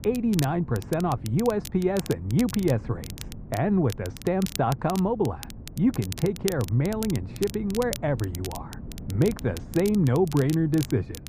89% off USPS and UPS rates. And with the Stamps.com mobile app, you can take care of mailing and shipping wherever you are. Make the same no brainer decision